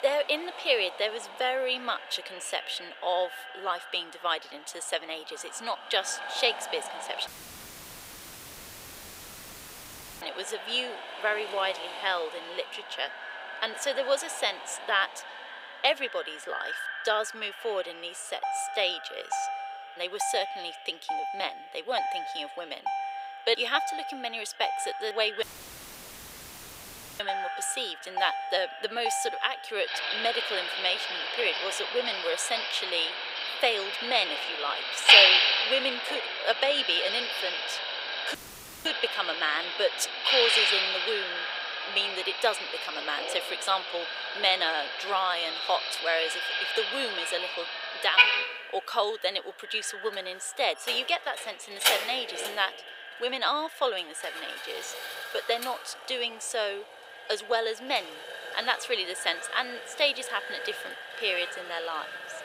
There, in the period, there was very much a conception of life being divided into the seven ages. It's not just Shakespeare's conception, it was a view very widely held in literature. And so there was a sense that everybody's life does move forward in these set stages. They were certainly thinking of men, they weren't thinking of women. But you have to look in many respects at the way women were perceived, in that the, the most sort of accurate medical information of the period was that women were essentially failed men, if you like. So women could a baby, an infant, could become a man, but causes in the womb mean that it doesn't become a man. So for example, men are dry and hot, whereas if, if the womb is a little damp or cold, then it will produce a woman instead. So you get that sense in the Seven Ages, and that women are following the Seven Ages. But they're not doing so as well as men, and that's really the sense. And stages happen at different periods in their lives.